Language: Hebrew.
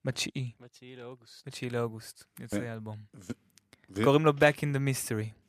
בתשיעי. בתשיעי לאוגוסט. בתשיעי לאוגוסט יוצא ו... אלבום. ו... ו... קוראים לו Back in the Mystery.